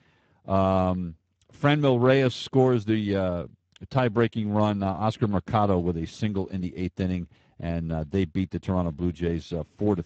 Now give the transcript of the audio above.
Um, Fran Mil Reyes scores the uh, tie-breaking run. Uh, Oscar Mercado with a single in the eighth inning, and uh, they beat the Toronto Blue Jays uh, four to